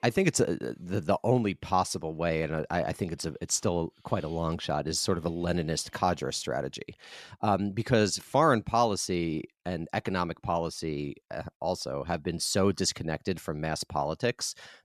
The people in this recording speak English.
I think it's a, the, the only possible way. And I, I think it's a, it's still quite a long shot is sort of a Leninist cadre strategy, um, because foreign policy and economic policy also have been so disconnected from mass politics